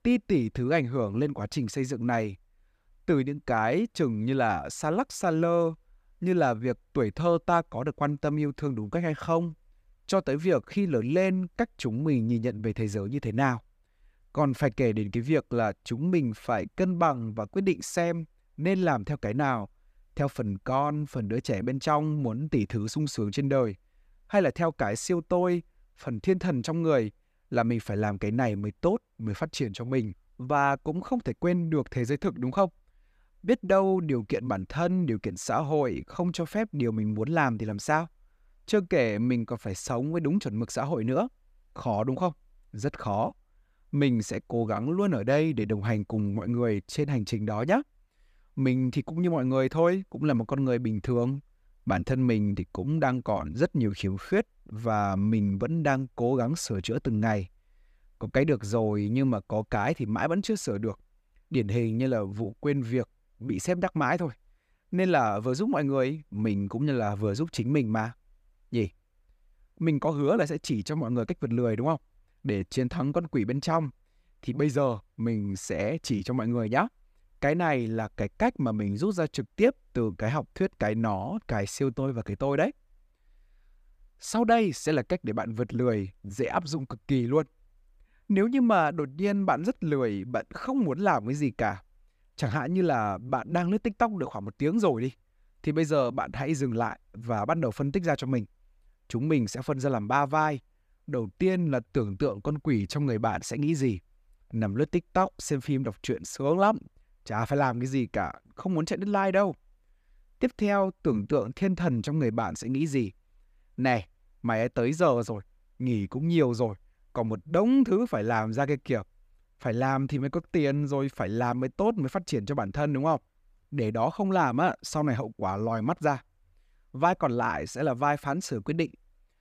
ti tỷ thứ ảnh hưởng lên quá trình xây dựng này từ những cái chừng như là xa lắc xa lơ như là việc tuổi thơ ta có được quan tâm yêu thương đúng cách hay không cho tới việc khi lớn lên cách chúng mình nhìn nhận về thế giới như thế nào còn phải kể đến cái việc là chúng mình phải cân bằng và quyết định xem nên làm theo cái nào theo phần con phần đứa trẻ bên trong muốn tỉ thứ sung sướng trên đời hay là theo cái siêu tôi phần thiên thần trong người là mình phải làm cái này mới tốt mới phát triển cho mình và cũng không thể quên được thế giới thực đúng không biết đâu điều kiện bản thân điều kiện xã hội không cho phép điều mình muốn làm thì làm sao chưa kể mình còn phải sống với đúng chuẩn mực xã hội nữa. Khó đúng không? Rất khó. Mình sẽ cố gắng luôn ở đây để đồng hành cùng mọi người trên hành trình đó nhé. Mình thì cũng như mọi người thôi, cũng là một con người bình thường. Bản thân mình thì cũng đang còn rất nhiều khiếm khuyết và mình vẫn đang cố gắng sửa chữa từng ngày. Có cái được rồi nhưng mà có cái thì mãi vẫn chưa sửa được. Điển hình như là vụ quên việc bị xếp đắc mãi thôi. Nên là vừa giúp mọi người, mình cũng như là vừa giúp chính mình mà. Gì? Mình có hứa là sẽ chỉ cho mọi người cách vượt lười đúng không Để chiến thắng con quỷ bên trong Thì bây giờ mình sẽ chỉ cho mọi người nhá Cái này là cái cách mà mình rút ra trực tiếp Từ cái học thuyết cái nó, cái siêu tôi và cái tôi đấy Sau đây sẽ là cách để bạn vượt lười Dễ áp dụng cực kỳ luôn Nếu như mà đột nhiên bạn rất lười Bạn không muốn làm cái gì cả Chẳng hạn như là bạn đang lướt tiktok được khoảng một tiếng rồi đi thì bây giờ bạn hãy dừng lại và bắt đầu phân tích ra cho mình Chúng mình sẽ phân ra làm 3 vai. Đầu tiên là tưởng tượng con quỷ trong người bạn sẽ nghĩ gì. Nằm lướt tiktok, xem phim, đọc truyện sướng lắm. Chả phải làm cái gì cả, không muốn chạy đứt like đâu. Tiếp theo, tưởng tượng thiên thần trong người bạn sẽ nghĩ gì. Nè, mày ấy tới giờ rồi, nghỉ cũng nhiều rồi. Còn một đống thứ phải làm ra cái kiểu. Phải làm thì mới có tiền rồi, phải làm mới tốt mới phát triển cho bản thân đúng không? Để đó không làm, á, sau này hậu quả lòi mắt ra vai còn lại sẽ là vai phán xử quyết định.